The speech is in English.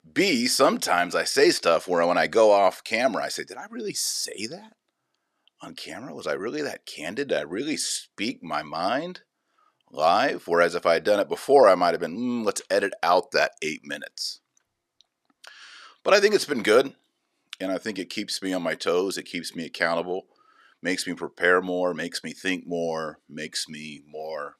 B, sometimes I say stuff where when I go off camera, I say, Did I really say that on camera? Was I really that candid? Did I really speak my mind live? Whereas if I had done it before, I might have been, mm, Let's edit out that eight minutes. But I think it's been good. And I think it keeps me on my toes. It keeps me accountable, makes me prepare more, makes me think more, makes me more